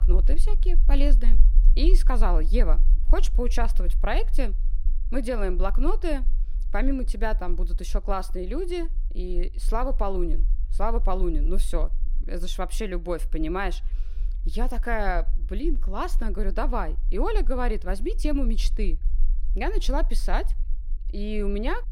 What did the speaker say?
всякие полезные. И сказала, Ева, хочешь поучаствовать в проекте? Мы делаем блокноты, помимо тебя там будут еще классные люди, и Слава Полунин, Слава Полунин, ну все, это же вообще любовь, понимаешь? Я такая, блин, классно, Я говорю, давай. И Оля говорит, возьми тему мечты. Я начала писать, и у меня